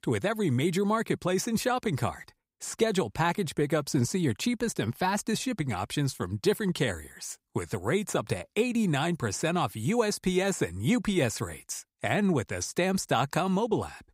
with every major marketplace and shopping cart. Schedule package pickups and see your cheapest and fastest shipping options from different carriers with rates up to 89% off USPS and UPS rates and with the Stamps.com mobile app.